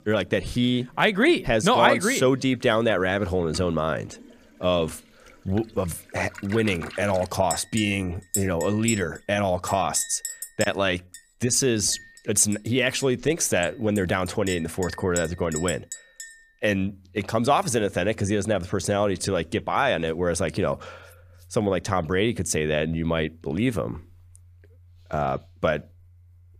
You're like that. He I agree has no, gone I agree. so deep down that rabbit hole in his own mind of of winning at all costs, being you know a leader at all costs. That like this is it's he actually thinks that when they're down 28 in the fourth quarter that they're going to win and it comes off as inauthentic cuz he doesn't have the personality to like get by on it whereas like you know someone like Tom Brady could say that and you might believe him uh, but